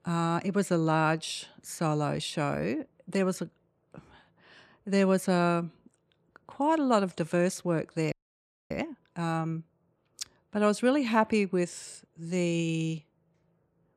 it was a large solo show. There was, a, there was a, quite a lot of diverse work there. Um, but I was really happy with the